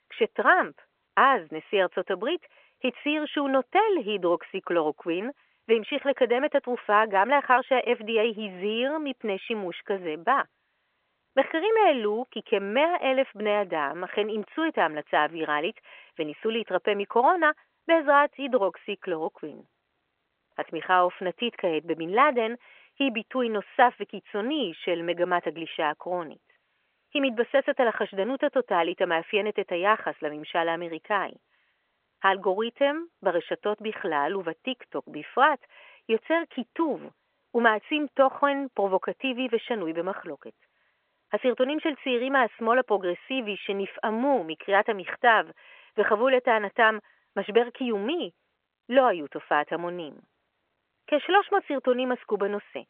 כשטראמפ, אז נשיא ארצות הברית, הצהיר שהוא נוטל הידרוקסיקלורוקווין והמשיך לקדם את התרופה גם לאחר שה-FDA הזהיר מפני שימוש כזה בה. מחקרים העלו כי כ-100,000 בני אדם אכן אימצו את ההמלצה הוויראלית וניסו להתרפא מקורונה בעזרת קלורוקווין. התמיכה האופנתית כעת בבין לאדן היא ביטוי נוסף וקיצוני של מגמת הגלישה הקרונית. היא מתבססת על החשדנות הטוטאלית המאפיינת את היחס לממשל האמריקאי. האלגוריתם, ברשתות בכלל ובטיק טוק בפרט, יוצר קיטוב ומעצים תוכן פרובוקטיבי ושנוי במחלוקת. הסרטונים של צעירים מהשמאל הפרוגרסיבי שנפעמו מקריאת המכתב וחוו לטענתם משבר קיומי, לא היו תופעת המונים. כ-300 סרטונים עסקו